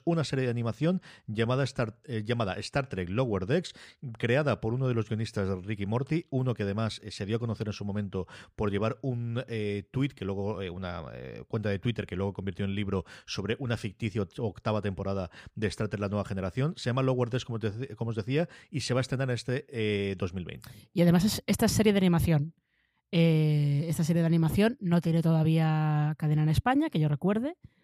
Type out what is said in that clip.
una serie de animación llamada Star, eh, llamada Star Trek Lower Decks, creada por uno de los guionistas de Ricky Morty, uno que además eh, se dio a conocer en su momento por llevar un eh, tweet, que luego, eh, una eh, cuenta de Twitter que luego convirtió en libro sobre una ficticia octava temporada de Star Trek La Nueva Generación. Se llama Lower Decks, como, te, como os decía, y se va a estrenar este eh, 2020. Y además, es esta serie de animación eh, esta serie de animación no tiene todavía cadena en españa que yo recuerde